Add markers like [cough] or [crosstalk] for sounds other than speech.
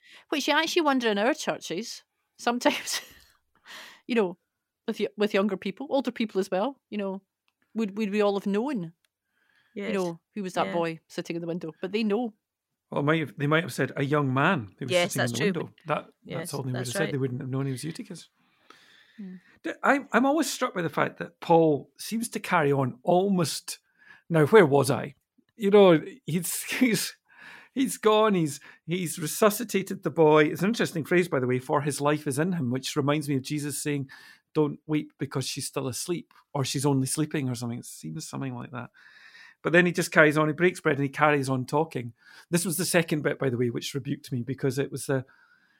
which you actually wonder in our churches sometimes, [laughs] you know, with with younger people, older people as well, you know, would, would we all have known, yes. you know, who was that yeah. boy sitting in the window? but they know. well, might have, they might have said, a young man, he was yes, sitting that's in the true, window. That, yes, that's all they that's would have right. said. they wouldn't have known he was Uticus. Yeah i'm always struck by the fact that paul seems to carry on almost now where was i you know he's he's, he's gone he's, he's resuscitated the boy it's an interesting phrase by the way for his life is in him which reminds me of jesus saying don't weep because she's still asleep or she's only sleeping or something it seems something like that but then he just carries on he breaks bread and he carries on talking this was the second bit by the way which rebuked me because it was the uh,